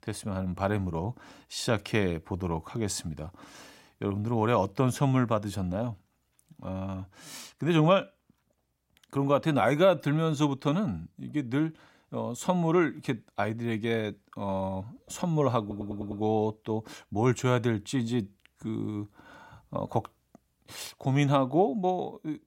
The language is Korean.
됐으면 하는 바람으로 시작해 보도록 하겠습니다. 여러분들 올해 어떤 선물 받으셨나요? 아, 근데 정말. 그런 것 같아요. 나이가 들면서부터는 이게 늘, 어, 선물을 이렇게 아이들에게, 어, 선물하고 또뭘 줘야 될지 이제, 그, 어, 겉, 고민하고 뭐,